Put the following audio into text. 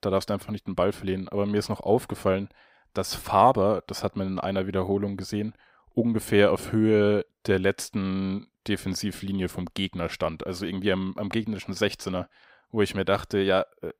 da darfst du einfach nicht den Ball verlieren. Aber mir ist noch aufgefallen, dass Faber, das hat man in einer Wiederholung gesehen, ungefähr auf Höhe der letzten Defensivlinie vom Gegner stand. Also irgendwie am, am gegnerischen 16er, wo ich mir dachte, ja,